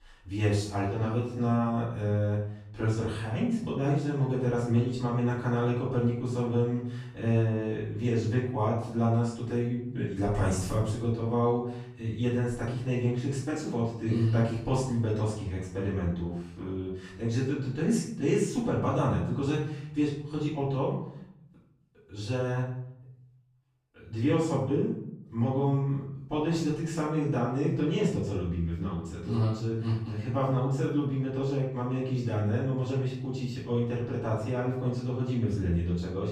Wiesz, ale to nawet na e, profesor Heinz bodajże, mogę teraz mylić, mamy na kanale Kopernikusowym, e, wiesz, wykład dla nas tutaj i dla państwa przygotował e, jeden z takich największych speców od tych, mm-hmm. takich post eksperymentów. E, Także to, to, to, jest, to jest super badane, tylko że wiesz, chodzi o to, że dwie osoby mogą podejść do tych samych danych, to nie jest to, co lubimy w nauce. To mhm. znaczy, mhm. chyba w nauce lubimy to, że jak mamy jakieś dane, no możemy się kłócić o interpretację, ale w końcu dochodzimy względnie do czegoś.